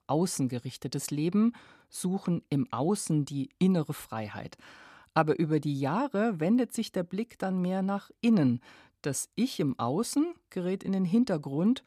außen gerichtetes Leben, suchen im Außen die innere Freiheit. Aber über die Jahre wendet sich der Blick dann mehr nach innen. Das Ich im Außen gerät in den Hintergrund